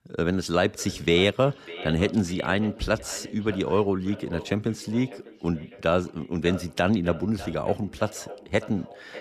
Wenn es Leipzig wäre, dann hätten sie einen Platz über die Euroleague in der Champions League und da und wenn sie dann in der Bundesliga auch einen Platz hätten,